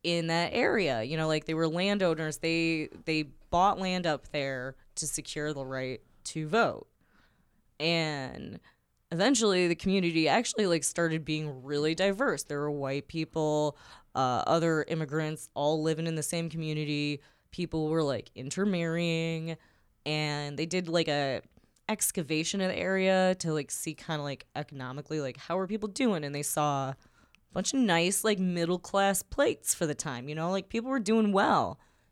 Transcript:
in that area, you know, like they were landowners, they they bought land up there to secure the right to vote, and eventually the community actually like started being really diverse. There were white people, uh, other immigrants, all living in the same community. People were like intermarrying, and they did like a excavation of the area to like see kind of like economically, like how were people doing, and they saw. Bunch of nice like middle class plates for the time, you know, like people were doing well,